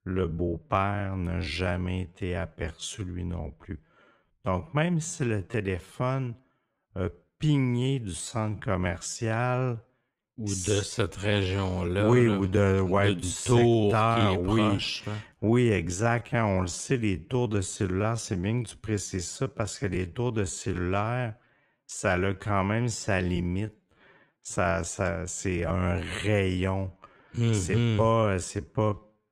le beau-père n'a jamais été aperçu, lui non plus. Donc même si le téléphone a euh, pigné du centre commercial ou de cette région-là, oui, là, oui, ou de, là, oui, de, ouais, du, du secteur, qui est proche, oui. Hein. oui, exact. Hein, on le sait, les tours de cellulaire, c'est bien que tu précises ça, parce que les tours de cellulaire, ça a quand même sa ça limite. Ça, ça, c'est un rayon. Mm-hmm. C'est pas, c'est pas